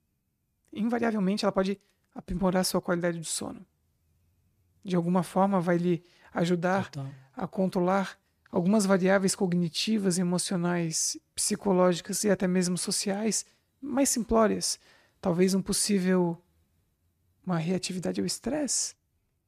Invariavelmente, ela pode aprimorar sua qualidade de sono. De alguma forma, vai lhe ajudar então... a controlar algumas variáveis cognitivas, emocionais, psicológicas e até mesmo sociais mais simplórias. Talvez um possível, uma reatividade ao estresse,